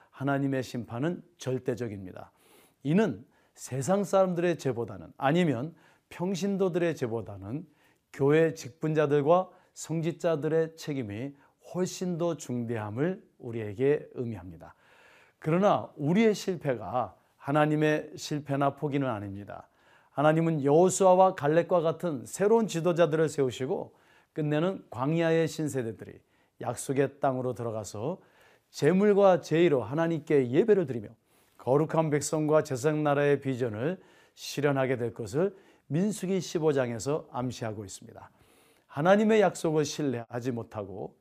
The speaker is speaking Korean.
하나님의 심판은 절대적입니다. 이는 세상 사람들의 죄보다는 아니면 평신도들의 죄보다는 교회 직분자들과 성직자들의 책임이 훨씬 더 중대함을 우리에게 의미합니다. 그러나 우리의 실패가 하나님의 실패나 포기는 아닙니다. 하나님은 여호수아와 갈렙과 같은 새로운 지도자들을 세우시고 끝내는 광야의 신세대들이. 약속의 땅으로 들어가서 재물과 제의로 하나님께 예배를 드리며 거룩한 백성과 재생나라의 비전을 실현하게 될 것을 민숙이 15장에서 암시하고 있습니다. 하나님의 약속을 신뢰하지 못하고